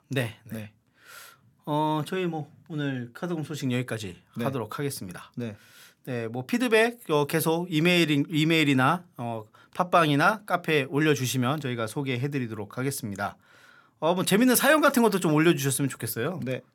네. 네. 네. 어~ 저희 뭐~ 오늘 카드 공 소식 여기까지 네. 하도록 하겠습니다 네네뭐 피드백 어, 계속 이메일이 메일이나 어~ 팟빵이나 카페에 올려주시면 저희가 소개해 드리도록 하겠습니다 어~ 뭐~ 재밌는 사연 같은 것도 좀 올려주셨으면 좋겠어요 네.